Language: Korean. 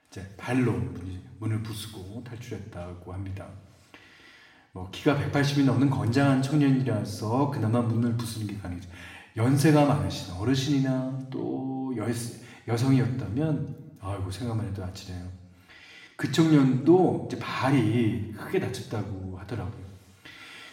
발로 문을 부수고 탈출했다고 합니다. 키가 (180이) 넘는 건장한 청년이라서 그나마 문을 부수는 게 가능해 연세가 많으신 어르신이나 또 여성, 여성이었다면 아이고 생각만 해도 아찔해요 그 청년도 이제 발이 크게 다쳤다고 하더라고요